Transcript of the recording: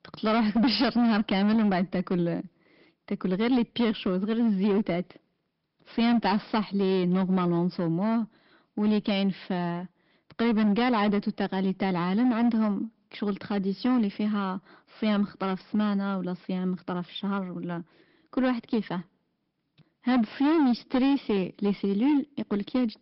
تقتل روحك بالشر نهار كامل ومن بعد تاكل تاكل غير لي بيغ شوز غير الزيوتات الصيام تاع الصح لي مو واللي كاين ف تقريبا قال عادة والتقاليد تاع العالم عندهم شغل تراديسيون اللي فيها صيام خطره في السمانه ولا صيام خطره في الشهر ولا كل واحد كيفه هاد الصيام يستريسي لي سيلول يقول يا